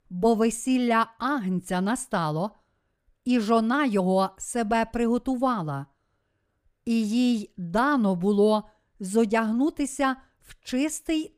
бо весілля Агнця настало, і жона його себе приготувала, і їй дано було зодягнутися в чистий